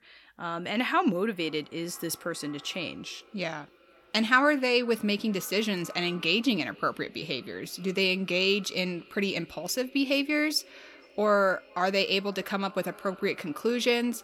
Um, and how motivated is this person to change? Yeah. And how are they with making decisions and engaging in appropriate behaviors? Do they engage in pretty impulsive behaviors or are they able to come up with appropriate conclusions?